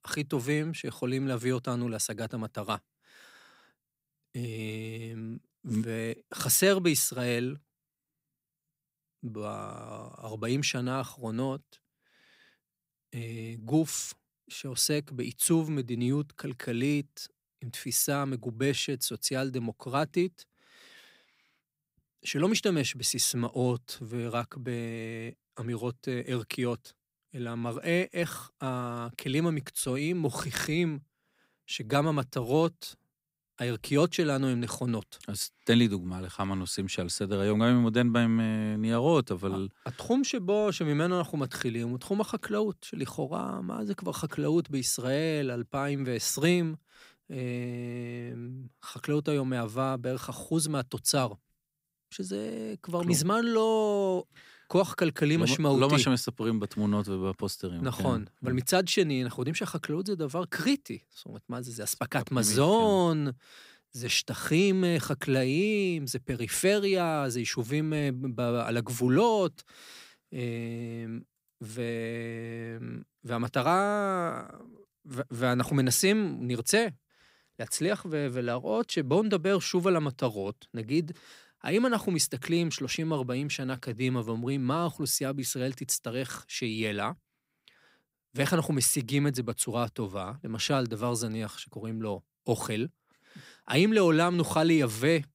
הכי טובים שיכולים להביא אותנו להשגת המטרה. וחסר בישראל, ב-40 שנה האחרונות, גוף שעוסק בעיצוב מדיניות כלכלית, עם תפיסה מגובשת, סוציאל-דמוקרטית, שלא משתמש בסיסמאות ורק באמירות ערכיות, אלא מראה איך הכלים המקצועיים מוכיחים שגם המטרות הערכיות שלנו הן נכונות. אז תן לי דוגמה לכמה נושאים שעל סדר היום, גם אם עוד אין בהם ניירות, אבל... התחום שבו, שממנו אנחנו מתחילים, הוא תחום החקלאות, שלכאורה, מה זה כבר חקלאות בישראל, 2020? חקלאות היום מהווה בערך אחוז מהתוצר. שזה כבר לא. מזמן לא כוח כלכלי לא משמעותי. לא, לא מה משמע שמספרים בתמונות ובפוסטרים. נכון, כן. אבל מצד שני, אנחנו יודעים שהחקלאות זה דבר קריטי. זאת אומרת, מה זה, זה אספקת מזון, כן. זה שטחים חקלאיים, זה פריפריה, זה יישובים על הגבולות. ו... והמטרה, ואנחנו מנסים, נרצה. להצליח ו- ולהראות שבואו נדבר שוב על המטרות, נגיד, האם אנחנו מסתכלים 30-40 שנה קדימה ואומרים מה האוכלוסייה בישראל תצטרך שיהיה לה, ואיך אנחנו משיגים את זה בצורה הטובה, למשל, דבר זניח שקוראים לו אוכל, האם לעולם נוכל לייבא